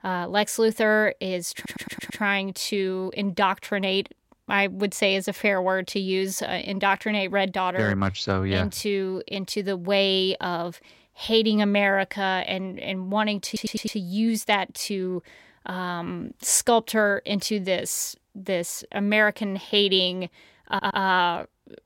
Uh, Lex Luthor is trying to indoctrinate. I would say is a fair word to use uh, indoctrinate red daughter very much so yeah. into into the way of hating america and, and wanting to use that to um, sculpt her into this this american hating uh,